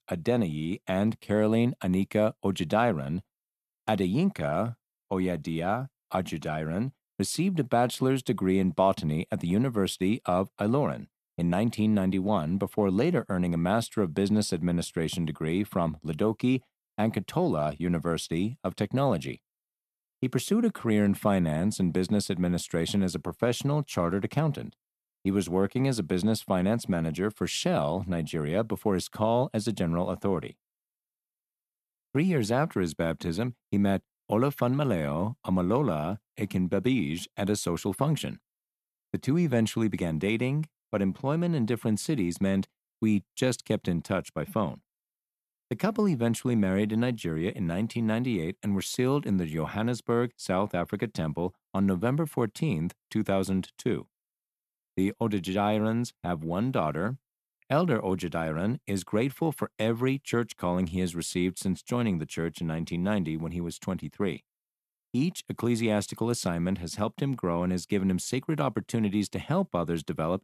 to Amos Adeniyi and Caroline Anika Ojadairon, Adeinka Oyadia. Ajudairan received a bachelor's degree in botany at the University of Iloran in 1991 before later earning a Master of Business Administration degree from Ladoki Ankatola University of Technology. He pursued a career in finance and business administration as a professional chartered accountant. He was working as a business finance manager for Shell Nigeria before his call as a general authority. Three years after his baptism, he met Olafan Maleo, Amalola, and Babij, at a social function. The two eventually began dating, but employment in different cities meant we just kept in touch by phone. The couple eventually married in Nigeria in 1998 and were sealed in the Johannesburg, South Africa temple on November 14, 2002. The Odijirans have one daughter. Elder Ojediran is grateful for every church calling he has received since joining the church in 1990 when he was 23. Each ecclesiastical assignment has helped him grow and has given him sacred opportunities to help others develop